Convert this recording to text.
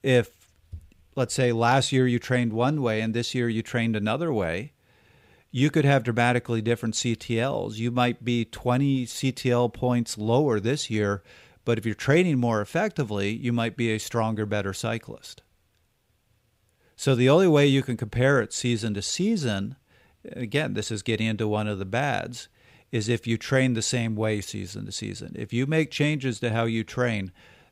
if, let's say, last year you trained one way and this year you trained another way, you could have dramatically different CTLs. You might be 20 CTL points lower this year, but if you're training more effectively, you might be a stronger, better cyclist. So, the only way you can compare it season to season, again, this is getting into one of the bads, is if you train the same way season to season. If you make changes to how you train,